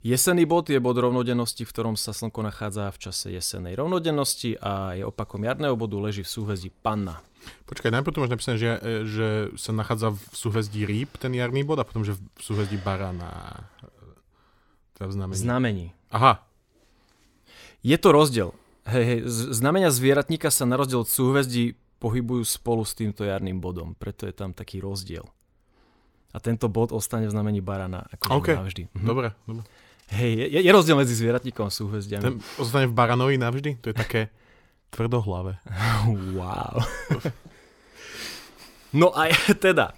Jesený bod je bod rovnodennosti, v ktorom sa slnko nachádza v čase jesenej rovnodennosti a je opakom jarného bodu, leží v súhvezdi Panna. Počkaj, najprv tu môžeš že, že sa nachádza v súhvezdí rýb, ten jarný bod, a potom, že v súhvezdí barana. na teda znamení. znamení. Aha. Je to rozdiel. He, he, znamenia zvieratníka sa na rozdiel od súhvezdí pohybujú spolu s týmto jarným bodom. Preto je tam taký rozdiel. A tento bod ostane v znamení barana. Ako okay. navždy. dobre. He, je, je, rozdiel medzi zvieratníkom a súhvezdiami. Ten ostane v baranovi navždy? To je také... tvrdohlave. Wow. No a teda,